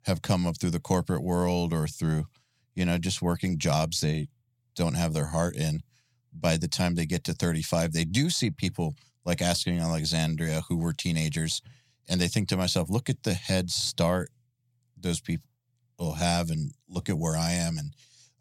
have come up through the corporate world or through you know, just working jobs they don't have their heart in. By the time they get to 35, they do see people like Asking Alexandria, who were teenagers. And they think to myself, look at the head start those people will have. And look at where I am. And